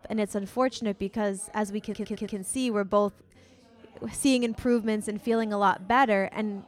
and it's unfortunate because as we can see we're both seeing improvements and feeling a lot better and